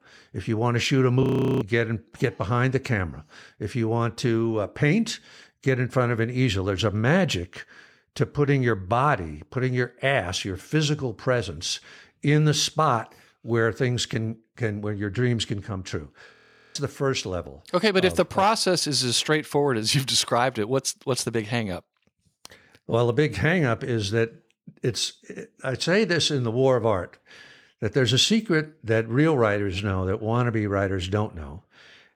if you want to shoot a movie get in, get behind the camera if you want to uh, paint get in front of an easel there's a magic to putting your body putting your ass your physical presence in the spot where things can, can where your dreams can come true that's the first level okay but if the that. process is as straightforward as you've described it what's what's the big hangup well, the big hang up is that it's, it, I would say this in the war of art, that there's a secret that real writers know that wannabe writers don't know.